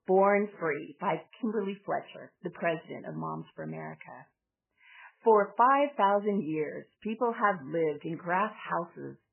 Born Free by Kimberly Fletcher, the president of Moms for America. For 5,000 years, people have lived in grass houses,